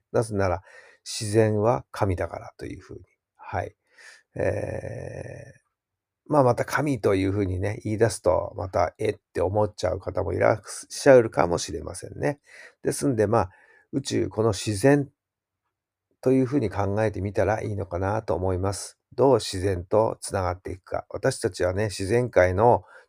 。なぜなら、自然は神だからというふうに。はい。えー、まあ、また神というふうにね、言い出すと、また、えって思っちゃう方もいらっしゃるかもしれませんね。ですんで、まあ、宇宙、この自然というふうに考えてみたらいいのかなと思います。どう自然とつながっていくか。私たちはね、自然界の